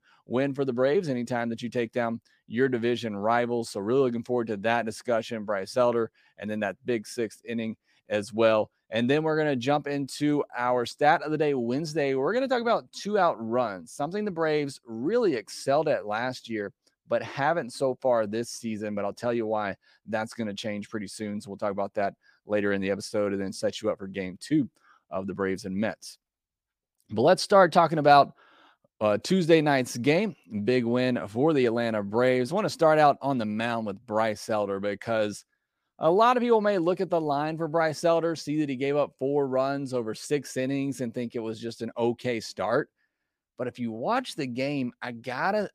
win for the Braves anytime that you take down your division rivals. So, really looking forward to that discussion, Bryce Elder, and then that big sixth inning as well. And then we're going to jump into our stat of the day Wednesday. We're going to talk about two out runs, something the Braves really excelled at last year but haven't so far this season but i'll tell you why that's going to change pretty soon so we'll talk about that later in the episode and then set you up for game two of the braves and mets but let's start talking about uh, tuesday night's game big win for the atlanta braves want to start out on the mound with bryce elder because a lot of people may look at the line for bryce elder see that he gave up four runs over six innings and think it was just an okay start but if you watch the game i gotta